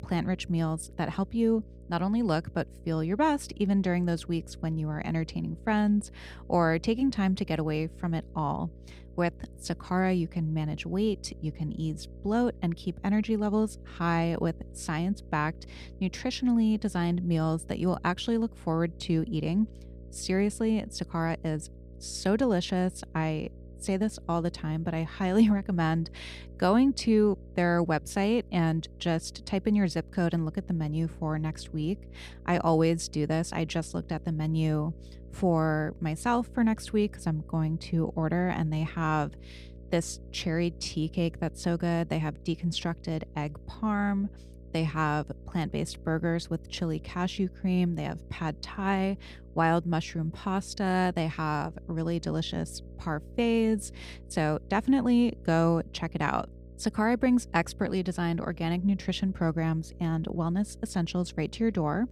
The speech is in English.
plant-rich meals that help you not only look but feel your best even during those weeks when you are entertaining friends or taking time to get away from it all. With Sakara you can manage weight, you can ease bloat and keep energy levels high with science-backed, nutritionally designed meals that you will actually look forward to eating. Seriously, Sakara is so delicious. I Say this all the time, but I highly recommend going to their website and just type in your zip code and look at the menu for next week. I always do this. I just looked at the menu for myself for next week because I'm going to order, and they have this cherry tea cake that's so good. They have deconstructed egg parm. They have plant based burgers with chili cashew cream. They have pad thai, wild mushroom pasta. They have really delicious parfaits. So definitely go check it out. Sakara brings expertly designed organic nutrition programs and wellness essentials right to your door.